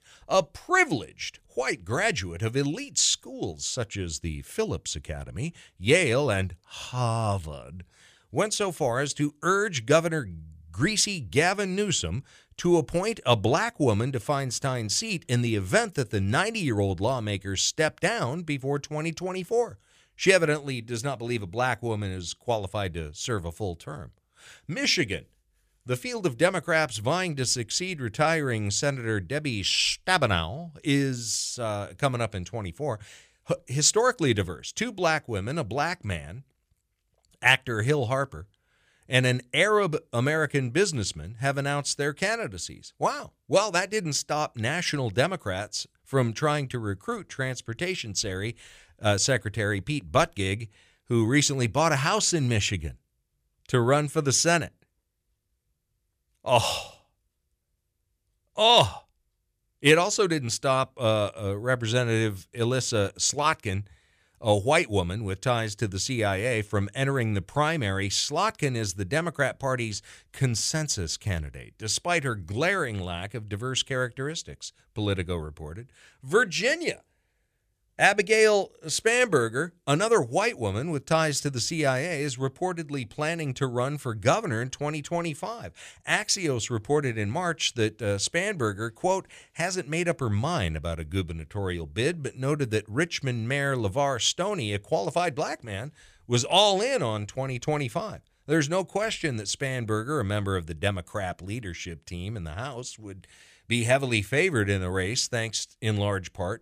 a privileged white graduate of elite schools such as the Phillips Academy, Yale, and Harvard, went so far as to urge Governor. Greasy Gavin Newsom to appoint a black woman to Feinstein's seat in the event that the 90 year old lawmaker stepped down before 2024. She evidently does not believe a black woman is qualified to serve a full term. Michigan, the field of Democrats vying to succeed retiring Senator Debbie Stabenow, is uh, coming up in 24. H- historically diverse. Two black women, a black man, actor Hill Harper, and an arab-american businessman have announced their candidacies wow well that didn't stop national democrats from trying to recruit transportation series, uh, secretary pete buttigieg who recently bought a house in michigan to run for the senate oh oh it also didn't stop uh, uh, representative elissa slotkin a white woman with ties to the CIA from entering the primary, Slotkin is the Democrat Party's consensus candidate, despite her glaring lack of diverse characteristics, Politico reported. Virginia abigail spanberger another white woman with ties to the cia is reportedly planning to run for governor in 2025 axios reported in march that uh, spanberger quote hasn't made up her mind about a gubernatorial bid but noted that richmond mayor levar stoney a qualified black man was all in on 2025 there's no question that Spanberger, a member of the Democrat leadership team in the House, would be heavily favored in the race, thanks in large part